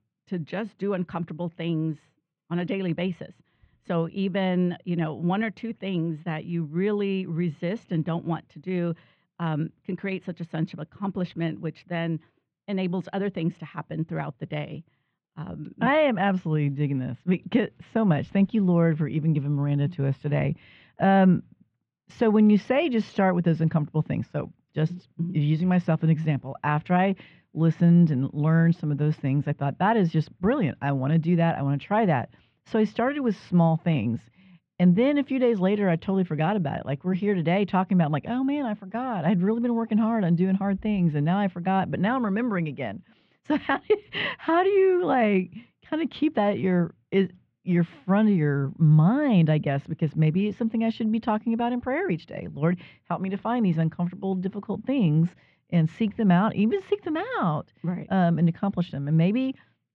to just do uncomfortable things on a daily basis. So even you know one or two things that you really resist and don't want to do um, can create such a sense of accomplishment, which then enables other things to happen throughout the day. Um, I am absolutely digging this so much. Thank you, Lord, for even giving Miranda to us today. Um, so when you say just start with those uncomfortable things so just mm-hmm. using myself as an example after i listened and learned some of those things i thought that is just brilliant i want to do that i want to try that so i started with small things and then a few days later i totally forgot about it like we're here today talking about I'm like oh man i forgot i had really been working hard on doing hard things and now i forgot but now i'm remembering again so how do you, how do you like kind of keep that at your is your front of your mind, I guess, because maybe it's something I should be talking about in prayer each day. Lord, help me to find these uncomfortable, difficult things and seek them out, even seek them out, right? Um, and accomplish them. And maybe